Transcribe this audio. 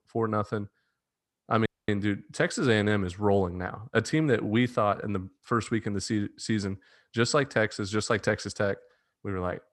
4 nothing i mean dude texas a&m is rolling now a team that we thought in the first week in the se- season just like texas just like texas tech we were like